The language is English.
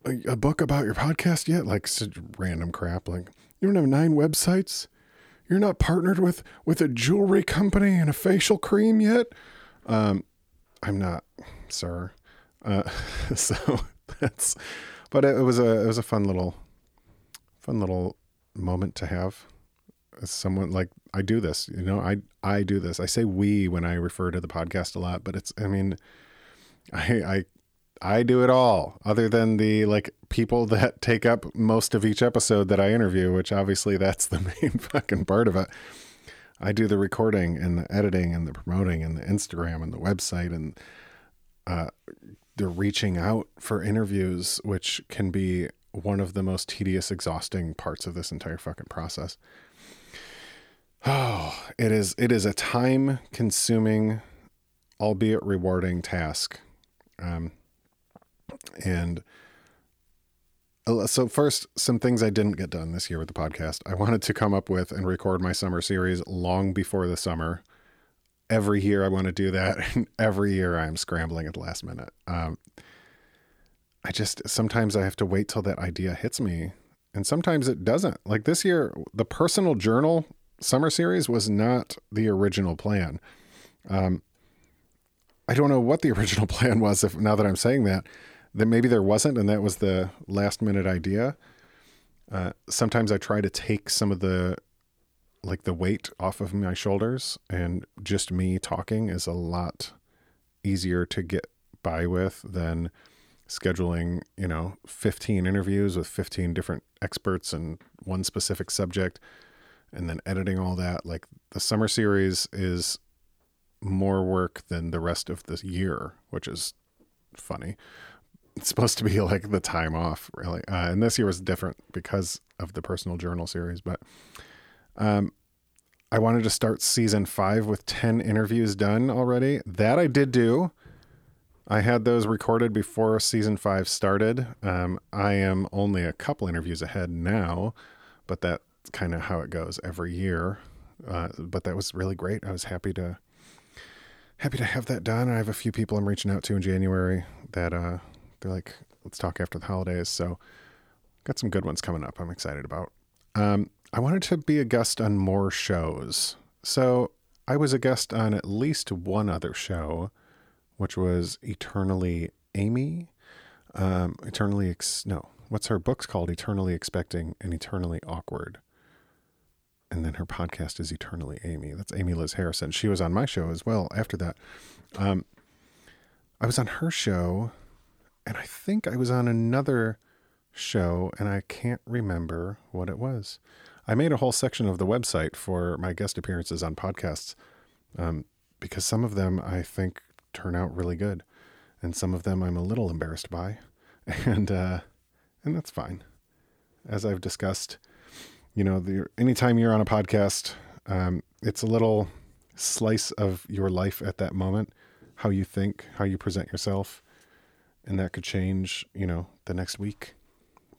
a book about your podcast yet like such random crap like you don't have nine websites you're not partnered with with a jewelry company and a facial cream yet um i'm not sir uh so that's but it was a it was a fun little fun little moment to have as someone like i do this you know i i do this i say we when i refer to the podcast a lot but it's i mean i i I do it all other than the like people that take up most of each episode that I interview which obviously that's the main fucking part of it. I do the recording and the editing and the promoting and the Instagram and the website and uh the reaching out for interviews which can be one of the most tedious exhausting parts of this entire fucking process. Oh, it is it is a time consuming albeit rewarding task. Um and so, first, some things I didn't get done this year with the podcast. I wanted to come up with and record my summer series long before the summer. Every year I want to do that. And every year I'm scrambling at the last minute. Um, I just sometimes I have to wait till that idea hits me. And sometimes it doesn't. Like this year, the personal journal summer series was not the original plan. Um, I don't know what the original plan was if, now that I'm saying that. Then maybe there wasn't and that was the last minute idea. Uh, sometimes I try to take some of the, like the weight off of my shoulders and just me talking is a lot easier to get by with than scheduling, you know, 15 interviews with 15 different experts and one specific subject and then editing all that. Like the summer series is more work than the rest of the year, which is funny it's supposed to be like the time off really uh, and this year was different because of the personal journal series but um i wanted to start season 5 with 10 interviews done already that i did do i had those recorded before season 5 started um i am only a couple interviews ahead now but that's kind of how it goes every year uh but that was really great i was happy to happy to have that done i have a few people i'm reaching out to in january that uh they're like let's talk after the holidays so got some good ones coming up I'm excited about um I wanted to be a guest on more shows so I was a guest on at least one other show which was Eternally Amy um Eternally ex- no what's her books called Eternally Expecting and Eternally Awkward and then her podcast is Eternally Amy that's Amy Liz Harrison she was on my show as well after that um I was on her show and I think I was on another show, and I can't remember what it was. I made a whole section of the website for my guest appearances on podcasts, um, because some of them I think turn out really good, and some of them I'm a little embarrassed by, and uh, and that's fine. As I've discussed, you know, the, anytime you're on a podcast, um, it's a little slice of your life at that moment, how you think, how you present yourself. And that could change, you know, the next week.